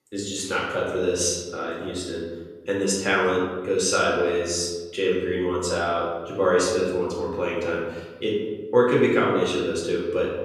is just not cut for this uh, in Houston, and this talent goes sideways. Jalen Green wants out. Jabari Smith wants more playing time. It. Or it could be a combination of those two, but